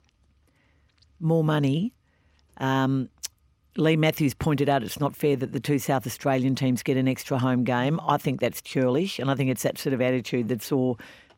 More money. Um, Lee Matthews pointed out it's not fair that the two South Australian teams get an extra home game. I think that's churlish, and I think it's that sort of attitude that saw